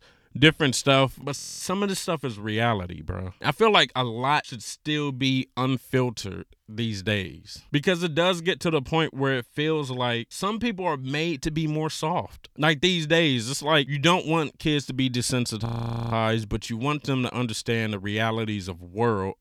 Different stuff, but some of this stuff is reality, bro. I feel like a lot should still be unfiltered these days because it does get to the point where it feels like some people are made to be more soft. Like these days, it's like you don't want kids to be desensitized, but you want them to understand the realities of world